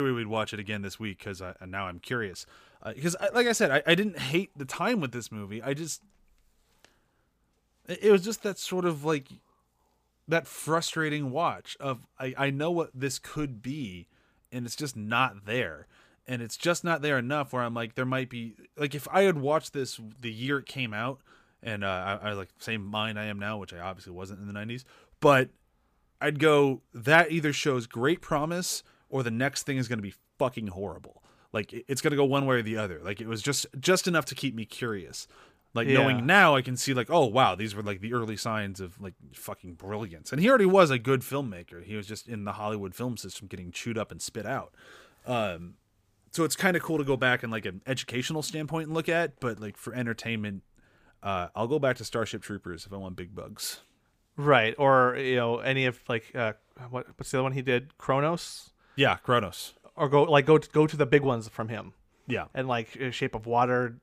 we'd watch it again this week because now i'm curious because uh, I, like i said I, I didn't hate the time with this movie i just it was just that sort of like that frustrating watch of I, I know what this could be and it's just not there and it's just not there enough where i'm like there might be like if i had watched this the year it came out and uh, I, I like same mind i am now which i obviously wasn't in the 90s but i'd go that either shows great promise or the next thing is going to be fucking horrible like it's going to go one way or the other like it was just just enough to keep me curious like yeah. knowing now, I can see like, oh wow, these were like the early signs of like fucking brilliance, and he already was a good filmmaker. He was just in the Hollywood film system getting chewed up and spit out. Um, so it's kind of cool to go back and like an educational standpoint and look at, but like for entertainment, uh, I'll go back to Starship Troopers if I want big bugs, right? Or you know any of like uh, what, what's the other one he did? Chronos Yeah, Kronos. Or go like go to, go to the big ones from him. Yeah, and like Shape of Water,